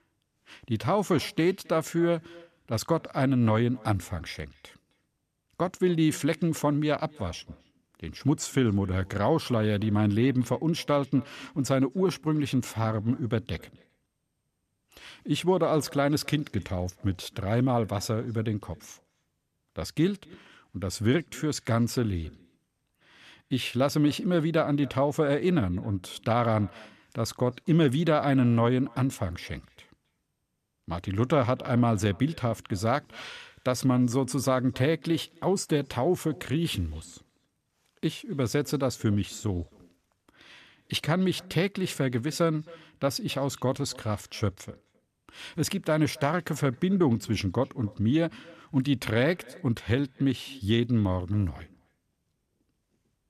die Taufe steht dafür, dass Gott einen neuen Anfang schenkt. Gott will die Flecken von mir abwaschen, den Schmutzfilm oder Grauschleier, die mein Leben verunstalten und seine ursprünglichen Farben überdecken. Ich wurde als kleines Kind getauft, mit dreimal Wasser über den Kopf. Das gilt und das wirkt fürs ganze Leben. Ich lasse mich immer wieder an die Taufe erinnern und daran, dass Gott immer wieder einen neuen Anfang schenkt. Martin Luther hat einmal sehr bildhaft gesagt, dass man sozusagen täglich aus der Taufe kriechen muss. Ich übersetze das für mich so: Ich kann mich täglich vergewissern, dass ich aus Gottes Kraft schöpfe. Es gibt eine starke Verbindung zwischen Gott und mir, und die trägt und hält mich jeden Morgen neu.